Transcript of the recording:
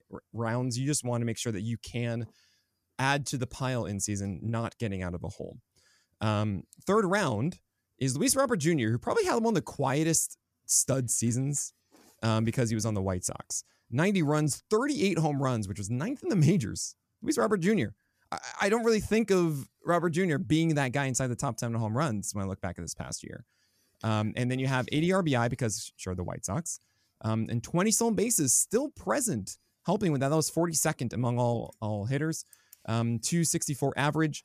r- rounds. You just want to make sure that you can add to the pile in season, not getting out of a hole. Um, third round is Luis Robert Jr., who probably had one of the quietest stud seasons um, because he was on the White Sox. 90 runs, 38 home runs, which was ninth in the majors. Luis Robert Jr. I-, I don't really think of Robert Jr. being that guy inside the top 10 home runs when I look back at this past year. Um, and then you have 80 RBI because, sure, the White Sox. Um, and twenty stolen bases still present, helping with that. That was forty second among all all hitters. Um, Two sixty four average,